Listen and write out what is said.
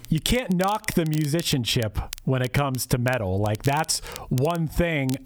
You can't knock the musicianship when it comes to metal. Like that's one thing